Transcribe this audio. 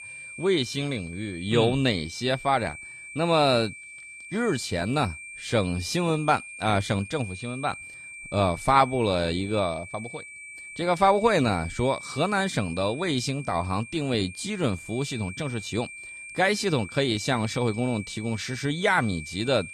卫星领域有哪些发展。嗯那么，日前呢，省新闻办啊、呃，省政府新闻办，呃，发布了一个发布会。这个发布会呢说，河南省的卫星导航定位基准服务系统正式启用。该系统可以向社会公众提供实时亚米级的